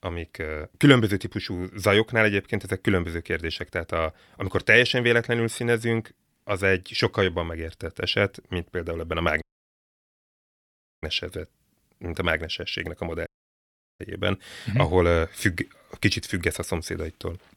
amik különböző típusú zajoknál egyébként, ezek különböző kérdések, tehát a, amikor teljesen véletlenül színezünk, az egy sokkal jobban megértett eset, mint például ebben a mágneseset, mint a mágnesességnek a modelljében, mm-hmm. ahol függ, kicsit függesz a szomszédaitól.